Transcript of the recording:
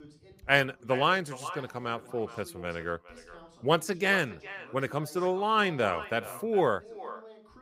And the Lions are just going to come out full of piss and vinegar. Once again, when it comes to the line, though, that four,